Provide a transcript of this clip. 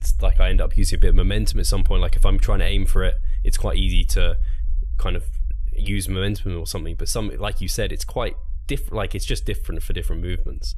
like I end up using a bit of momentum at some point. Like if I'm trying to aim for it, it's quite easy to kind of use momentum or something but some like you said it's quite different like it's just different for different movements